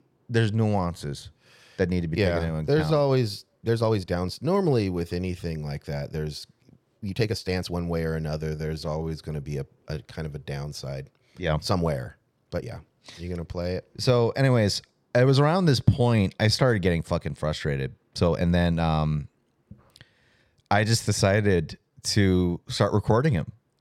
there's nuances that need to be yeah. taken into There's always there's always downs. Normally, with anything like that, there's you take a stance one way or another. There's always going to be a, a kind of a downside, yeah, somewhere. But yeah, you're gonna play it. So, anyways, it was around this point I started getting fucking frustrated. So, and then um, I just decided to start recording him.